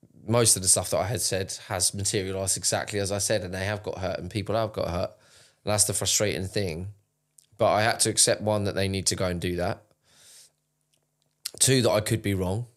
most of the stuff that I had said has materialized exactly as I said, and they have got hurt and people have got hurt. And that's the frustrating thing. But I had to accept one, that they need to go and do that, two, that I could be wrong.